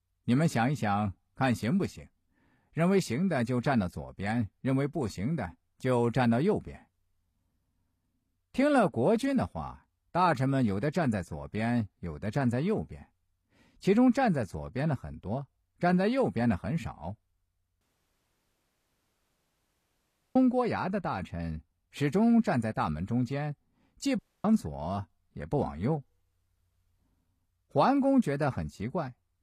你们想一想，看行不行？认为行的就站到左边，认为不行的就站到右边。听了国君的话，大臣们有的站在左边，有的站在右边。其中站在左边的很多，站在右边的很少。东郭牙的大臣，始终站在大门中间，既往左，也不往右。桓公觉得很奇怪